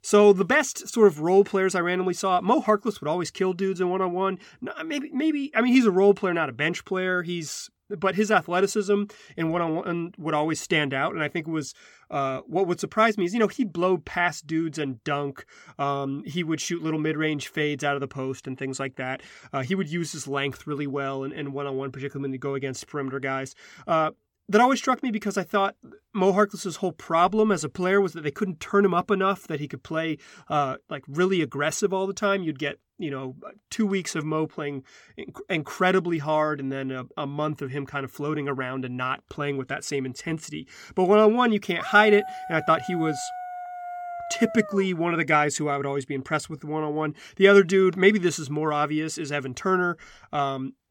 So the best sort of role players I randomly saw, Mo Harkless would always kill dudes in one on one. Maybe, maybe I mean he's a role player, not a bench player. He's but his athleticism and one-on-one would always stand out and i think it was uh, what would surprise me is you know he'd blow past dudes and dunk um, he would shoot little mid-range fades out of the post and things like that uh, he would use his length really well and in, in one-on-one particularly when you go against perimeter guys uh, that always struck me because I thought Mo Harkless's whole problem as a player was that they couldn't turn him up enough that he could play uh, like really aggressive all the time. You'd get you know two weeks of Mo playing inc- incredibly hard, and then a-, a month of him kind of floating around and not playing with that same intensity. But one on one, you can't hide it, and I thought he was typically one of the guys who I would always be impressed with the one-on-one the other dude maybe this is more obvious is Evan Turner um,